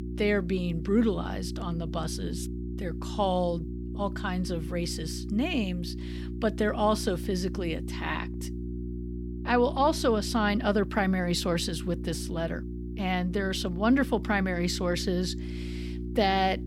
they're being brutalized on the buses they're called all kinds of racist names but they're also physically attacked I will also assign other primary sources with this letter. And there are some wonderful primary sources that